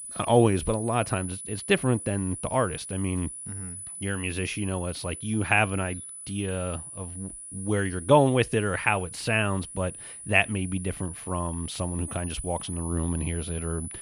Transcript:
Not always, but a lot of times it's different than the artist. I mean, mm-hmm. you're a musician, you know. It's like you have an idea of where you're going with it or how it sounds, but that may be different from someone who kind of just walks in the room and hears it or